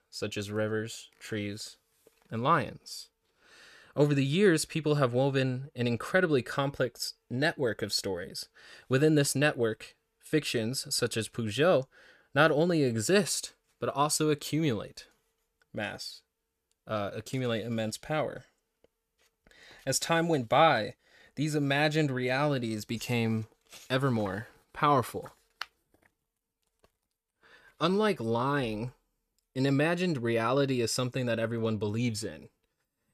such as rivers, trees, and lions. Over the years, people have woven an incredibly complex network of stories. Within this network, fictions, such as Peugeot, not only exist, but also accumulate. Mass uh, accumulate immense power. As time went by, these imagined realities became ever more powerful. Unlike lying, an imagined reality is something that everyone believes in.